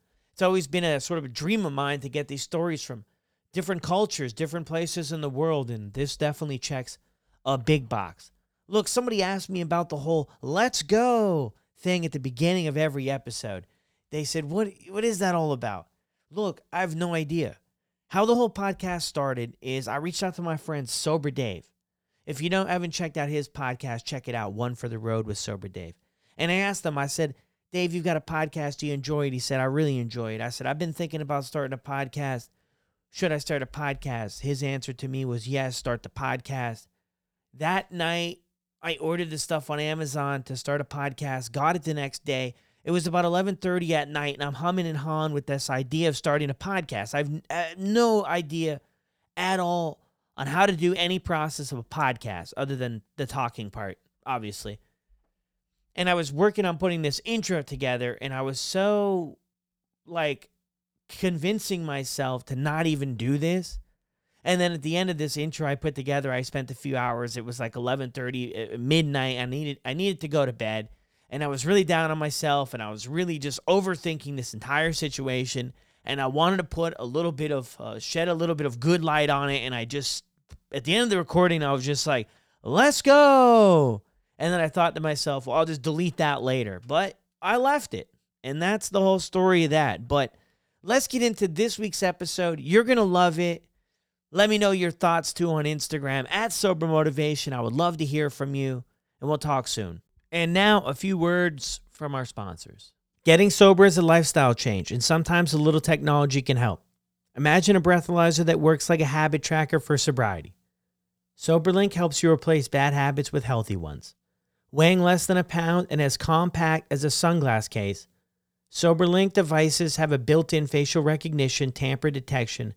It's always been a sort of a dream of mine to get these stories from Different cultures, different places in the world. And this definitely checks a big box. Look, somebody asked me about the whole let's go thing at the beginning of every episode. They said, "What? What is that all about? Look, I have no idea. How the whole podcast started is I reached out to my friend Sober Dave. If you don't, haven't checked out his podcast, check it out. One for the Road with Sober Dave. And I asked him, I said, Dave, you've got a podcast. Do you enjoy it? He said, I really enjoy it. I said, I've been thinking about starting a podcast. Should I start a podcast? His answer to me was, yes, start the podcast. That night, I ordered the stuff on Amazon to start a podcast, got it the next day. It was about 11.30 at night, and I'm humming and hawing with this idea of starting a podcast. I have no idea at all on how to do any process of a podcast other than the talking part, obviously. And I was working on putting this intro together, and I was so, like convincing myself to not even do this and then at the end of this intro I put together I spent a few hours it was like 11 30 midnight I needed I needed to go to bed and I was really down on myself and I was really just overthinking this entire situation and I wanted to put a little bit of uh, shed a little bit of good light on it and I just at the end of the recording I was just like let's go and then I thought to myself well I'll just delete that later but I left it and that's the whole story of that but Let's get into this week's episode. You're going to love it. Let me know your thoughts too on Instagram at Sober Motivation. I would love to hear from you and we'll talk soon. And now, a few words from our sponsors. Getting sober is a lifestyle change, and sometimes a little technology can help. Imagine a breathalyzer that works like a habit tracker for sobriety. Soberlink helps you replace bad habits with healthy ones. Weighing less than a pound and as compact as a sunglass case. Soberlink devices have a built-in facial recognition, tamper detection